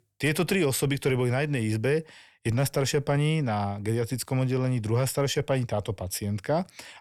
tieto tri osoby, ktoré boli na jednej izbe, jedna staršia pani na geriatrickom oddelení, druhá staršia pani, táto pacientka